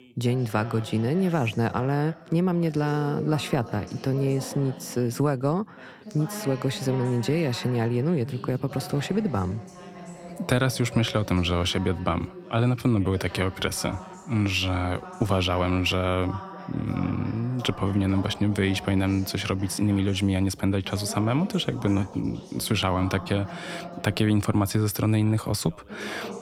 Dzień, dwa, godziny, nieważne, ale nie ma mnie dla, dla świata i to nie jest nic złego. Nic złego się ze mną nie dzieje, ja się nie alienuję, tylko ja po prostu o siebie dbam. Teraz już myślę o tym, że o siebie dbam, ale na pewno były takie okresy, że uważałem, że. Że powinienem właśnie wyjść, powinienem coś robić z innymi ludźmi, a nie spędzać czasu samemu. Też jakby no, słyszałem takie, takie informacje ze strony innych osób.